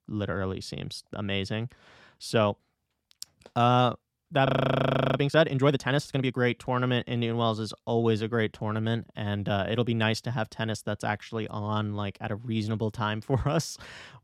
literally seems amazing, so uh, that being said, enjoy the tennis. It's going to be a great tournament. Indian Wells is always a great tournament, and uh, it'll be nice to have tennis that's actually on, like at a reasonable time for us,